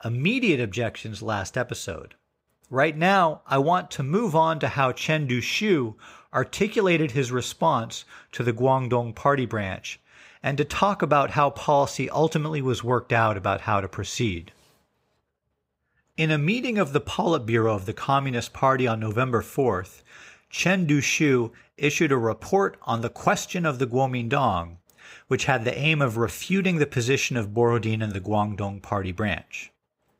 immediate objections last episode. Right now I want to move on to how Chen Du articulated his response to the Guangdong Party branch, and to talk about how policy ultimately was worked out about how to proceed. In a meeting of the Politburo of the Communist Party on November 4th, Chen Dushu issued a report on the question of the Guomindong, which had the aim of refuting the position of Borodin and the Guangdong Party branch. Uh,